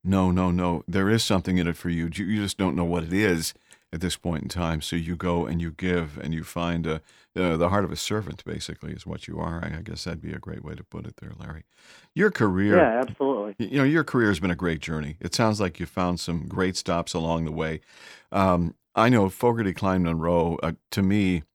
no, no, no. There is something in it for you. You just don't know what it is. At this point in time, so you go and you give, and you find a, uh, the heart of a servant. Basically, is what you are. I guess that'd be a great way to put it, there, Larry. Your career, yeah, absolutely. You know, your career has been a great journey. It sounds like you found some great stops along the way. Um, I know, Fogarty, Klein, Monroe. Uh, to me,